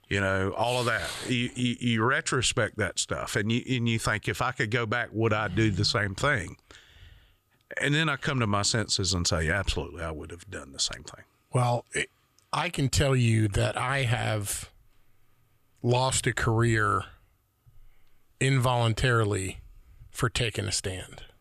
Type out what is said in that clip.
You know, all of that. You, you you retrospect that stuff, and you and you think, if I could go back, would I do the same thing? And then I come to my senses and say, absolutely, I would have done the same thing. Well, it, I can tell you that I have lost a career involuntarily for taking a stand.